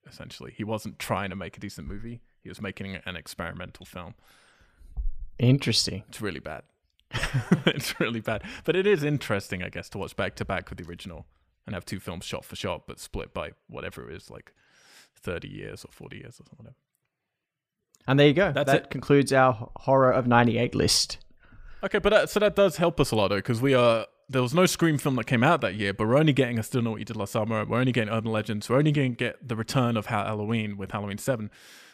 essentially. He wasn't trying to make a decent movie, he was making an experimental film. Interesting. It's really bad. it's really bad. But it is interesting, I guess, to watch back to back with the original and have two films shot for shot but split by whatever it is like 30 years or 40 years or something, whatever and there you go That's that it. concludes our horror of 98 list okay but that, so that does help us a lot though because we are there was no scream film that came out that year but we're only getting a still know what you did last summer we're only getting urban legends we're only going to get the return of how halloween with halloween 7